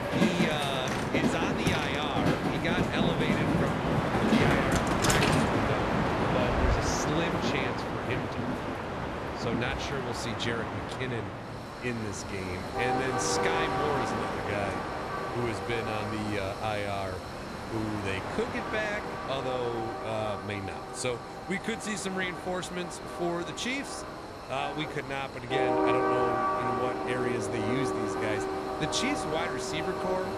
He uh, is on the IR. He got elevated from the IR to the practice window, but there's a slim chance for him to play. So not sure we'll see Jarek McKinnon. In this game, and then Sky Moore is another guy who has been on the uh, IR who they could get back, although uh, may not. So we could see some reinforcements for the Chiefs. Uh, we could not, but again, I don't know in what areas they use these guys. The Chiefs' wide receiver core